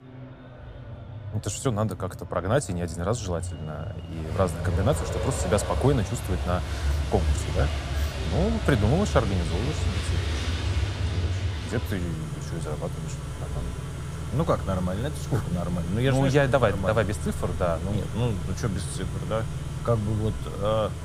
Ну, это же все надо как-то прогнать, и не один раз желательно. И в разных комбинациях, чтобы просто себя спокойно чувствовать на конкурсе, да? Ну, придумываешь, организовываешь себе все это как-то, делаешь. где ты еще и зарабатываешь нормально. Ничего. Ну как нормально? Это сколько нормально? Ну, я же ну знаю, я, давай, нормально. давай без цифр, да? Но... Нет, ну, ну что без цифр, да? Как бы вот,